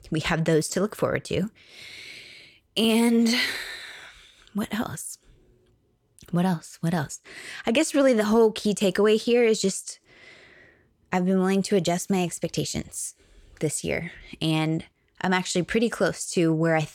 we have those to look forward to. And what else? What else? What else? I guess really the whole key takeaway here is just I've been willing to adjust my expectations this year. And I'm actually pretty close to where I